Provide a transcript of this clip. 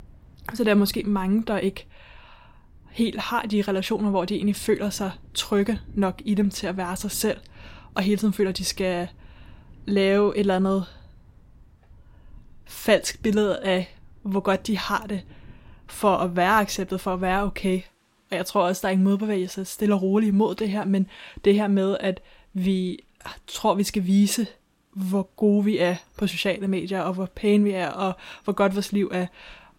Så der er måske mange, der ikke helt har de relationer, hvor de egentlig føler sig trygge nok i dem til at være sig selv, og hele tiden føler, at de skal lave et eller andet falsk billede af, hvor godt de har det, for at være acceptet, for at være okay, jeg tror også der er en modbevægelse stille og roligt imod det her Men det her med at vi Tror vi skal vise hvor gode vi er På sociale medier og hvor pæne vi er Og hvor godt vores liv er